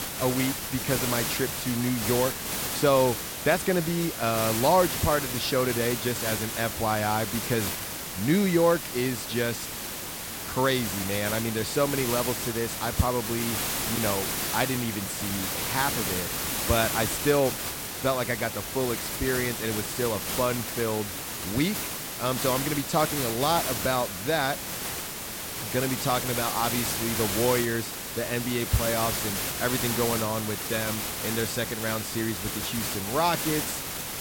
a week because of my trip to New York. So that's going to be a large part of the show today, just as an FYI, because New York is just. Crazy man, I mean, there's so many levels to this. I probably, you know, I didn't even see half of it, but I still felt like I got the full experience and it was still a fun filled week. Um, so I'm gonna be talking a lot about that going to be talking about obviously the warriors the nba playoffs and everything going on with them in their second round series with the houston rockets